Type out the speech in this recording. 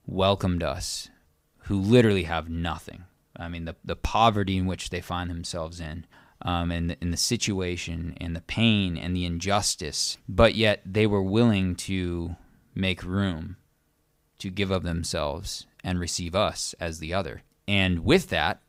welcomed us who literally have nothing. I mean, the, the poverty in which they find themselves in. Um, and in the, the situation, and the pain, and the injustice, but yet they were willing to make room, to give of themselves, and receive us as the other. And with that,